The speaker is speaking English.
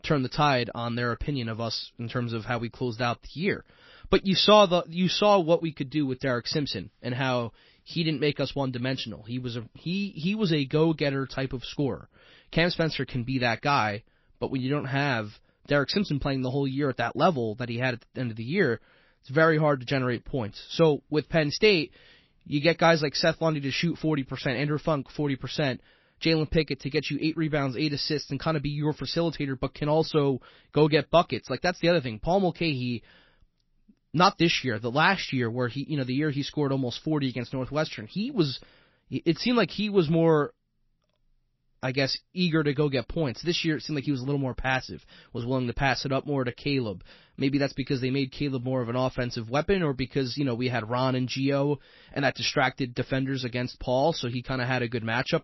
turn the tide on their opinion of us in terms of how we closed out the year. But you saw the you saw what we could do with Derek Simpson and how he didn't make us one dimensional. He was a he he was a go getter type of scorer. Cam Spencer can be that guy, but when you don't have Derek Simpson playing the whole year at that level that he had at the end of the year, it's very hard to generate points. So with Penn State, you get guys like Seth Lundy to shoot 40%, Andrew Funk 40%, Jalen Pickett to get you eight rebounds, eight assists, and kind of be your facilitator, but can also go get buckets. Like that's the other thing. Paul Mulcahy, not this year, the last year where he, you know, the year he scored almost 40 against Northwestern, he was, it seemed like he was more. I guess eager to go get points. This year it seemed like he was a little more passive, was willing to pass it up more to Caleb. Maybe that's because they made Caleb more of an offensive weapon, or because you know we had Ron and Geo and that distracted defenders against Paul, so he kind of had a good